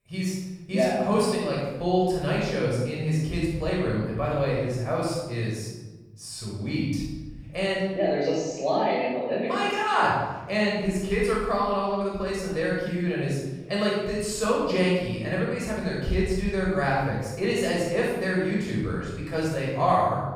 He's He's yeah. hosting like full tonight shows in his kids' playroom. And by the way, his house is sweet. And Yeah, there's a slide in the living my room. My God. And his kids are crawling all over the place and they're cute. And his and like it's so janky and everybody's having their kids do their graphics. It is as if they're YouTubers, because they are.